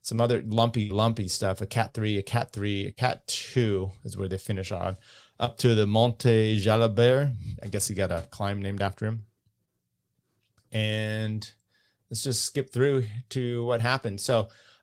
some other lumpy lumpy stuff a cat 3 a cat 3 a cat 2 is where they finish on up to the monte jalabert i guess he got a climb named after him and let's just skip through to what happened so